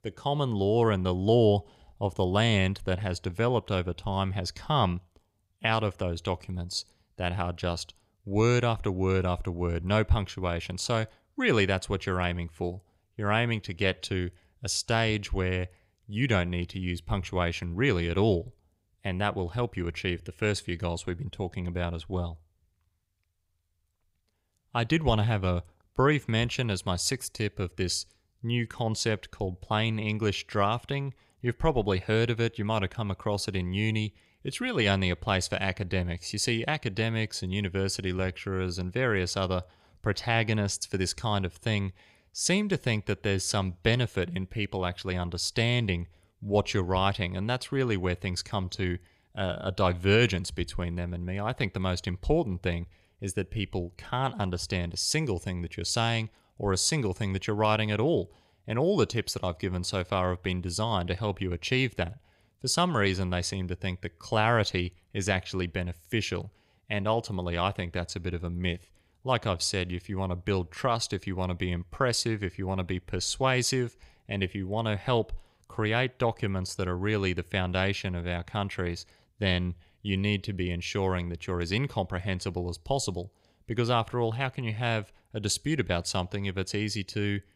the common law and the law of the land that has developed over time has come out of those documents that are just word after word after word, no punctuation. So, really, that's what you're aiming for. You're aiming to get to a stage where you don't need to use punctuation really at all, and that will help you achieve the first few goals we've been talking about as well. I did want to have a brief mention as my sixth tip of this new concept called plain English drafting. You've probably heard of it, you might have come across it in uni. It's really only a place for academics. You see, academics and university lecturers and various other protagonists for this kind of thing. Seem to think that there's some benefit in people actually understanding what you're writing, and that's really where things come to a divergence between them and me. I think the most important thing is that people can't understand a single thing that you're saying or a single thing that you're writing at all, and all the tips that I've given so far have been designed to help you achieve that. For some reason, they seem to think that clarity is actually beneficial, and ultimately, I think that's a bit of a myth. Like I've said, if you want to build trust, if you want to be impressive, if you want to be persuasive, and if you want to help create documents that are really the foundation of our countries, then you need to be ensuring that you're as incomprehensible as possible. Because after all, how can you have a dispute about something if it's easy to